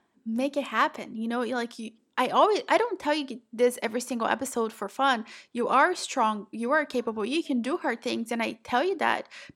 make it happen you know like you i always i don't tell you this every single episode for fun you are strong you are capable you can do hard things and i tell you that